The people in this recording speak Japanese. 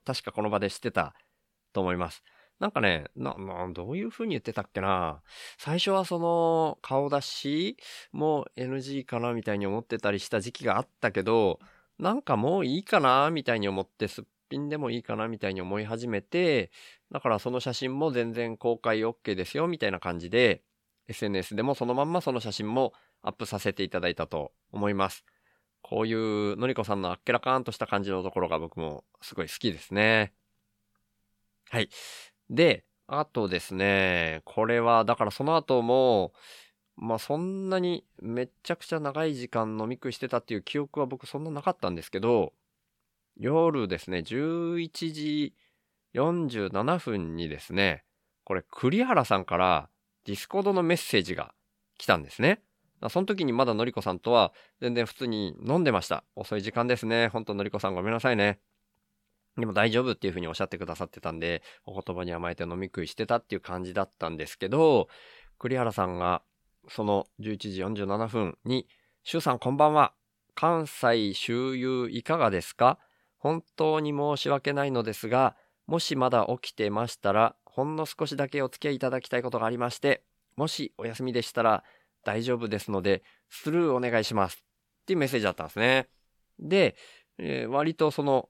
確かこの場でしてたと思います。なんかね、な、などういう風に言ってたっけな最初はその顔だし、もう NG かなみたいに思ってたりした時期があったけど、なんかもういいかなみたいに思ってすっぴピンでもいいかなみたいに思い始めてだからその写真も全然公開オッケーですよみたいな感じで SNS でもそのまんまその写真もアップさせていただいたと思いますこういうのりこさんのあっけらかんとした感じのところが僕もすごい好きですねはいであとですねこれはだからその後もまあ、そんなにめっちゃくちゃ長い時間のみくいしてたっていう記憶は僕そんななかったんですけど夜ですね、11時47分にですね、これ栗原さんからディスコードのメッセージが来たんですね。その時にまだのりこさんとは全然普通に飲んでました。遅い時間ですね。本当のりこさんごめんなさいね。でも大丈夫っていうふうにおっしゃってくださってたんで、お言葉に甘えて飲み食いしてたっていう感じだったんですけど、栗原さんがその11時47分に、しゅうさんこんばんは。関西周遊いかがですか本当に申し訳ないのですが、もしまだ起きてましたら、ほんの少しだけお付き合いいただきたいことがありまして、もしお休みでしたら大丈夫ですので、スルーお願いします。っていうメッセージだったんですね。で、えー、割とその